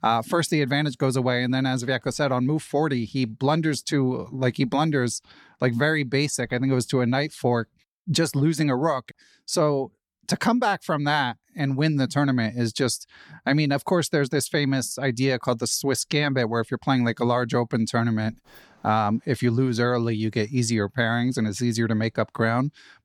first, the advantage goes away, and then, as Vieco said, on move 40, he blunders to like he blunders like very basic. I think it was to a knight fork, just losing a rook. So, to come back from that and win the tournament is just, I mean, of course, there's this famous idea called the Swiss gambit, where if you're playing like a large open tournament, um, if you lose early, you get easier pairings and it's easier to make up ground.